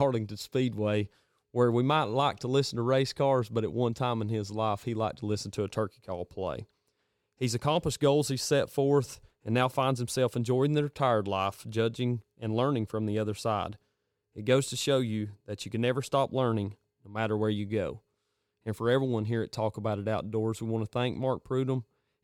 Speedway, where we might like to listen to race cars, but at one time in his life, he liked to listen to a turkey call play. He's accomplished goals he set forth and now finds himself enjoying the retired life, judging and learning from the other side. It goes to show you that you can never stop learning no matter where you go. And for everyone here at Talk About It Outdoors, we want to thank Mark Prudham